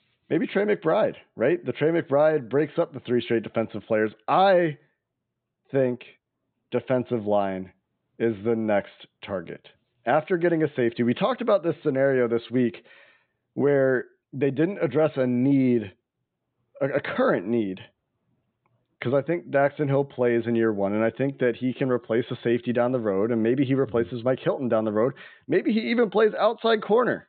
Maybe Trey McBride, right? The Trey McBride breaks up the three straight defensive players. I think defensive line is the next target. After getting a safety, we talked about this scenario this week where. They didn't address a need, a current need. Cause I think Daxton Hill plays in year one. And I think that he can replace a safety down the road. And maybe he replaces Mike Hilton down the road. Maybe he even plays outside corner